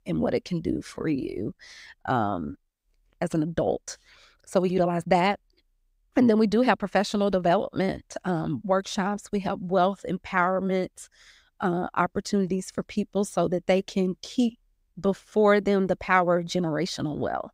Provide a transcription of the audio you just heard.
in what it can do for you um, as an adult. So we utilize that and then we do have professional development um, workshops we have wealth empowerment uh, opportunities for people so that they can keep before them the power of generational